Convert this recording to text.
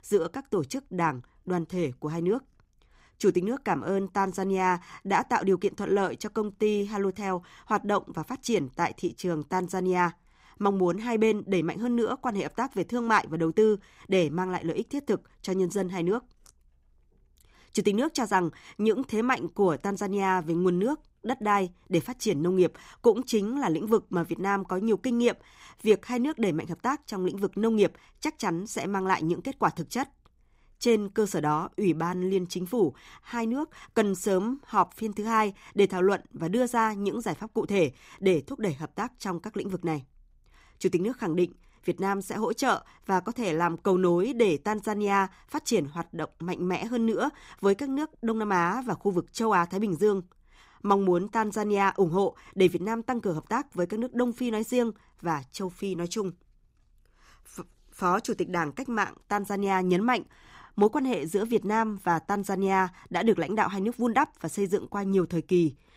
giữa các tổ chức đảng đoàn thể của hai nước. Chủ tịch nước cảm ơn Tanzania đã tạo điều kiện thuận lợi cho công ty Halotel hoạt động và phát triển tại thị trường Tanzania, mong muốn hai bên đẩy mạnh hơn nữa quan hệ hợp tác về thương mại và đầu tư để mang lại lợi ích thiết thực cho nhân dân hai nước. Chủ tịch nước cho rằng những thế mạnh của Tanzania về nguồn nước, đất đai để phát triển nông nghiệp cũng chính là lĩnh vực mà Việt Nam có nhiều kinh nghiệm. Việc hai nước đẩy mạnh hợp tác trong lĩnh vực nông nghiệp chắc chắn sẽ mang lại những kết quả thực chất. Trên cơ sở đó, Ủy ban liên chính phủ hai nước cần sớm họp phiên thứ hai để thảo luận và đưa ra những giải pháp cụ thể để thúc đẩy hợp tác trong các lĩnh vực này. Chủ tịch nước khẳng định Việt Nam sẽ hỗ trợ và có thể làm cầu nối để Tanzania phát triển hoạt động mạnh mẽ hơn nữa với các nước Đông Nam Á và khu vực châu Á Thái Bình Dương. Mong muốn Tanzania ủng hộ để Việt Nam tăng cường hợp tác với các nước Đông Phi nói riêng và châu Phi nói chung. Phó Chủ tịch Đảng Cách mạng Tanzania nhấn mạnh mối quan hệ giữa Việt Nam và Tanzania đã được lãnh đạo hai nước vun đắp và xây dựng qua nhiều thời kỳ.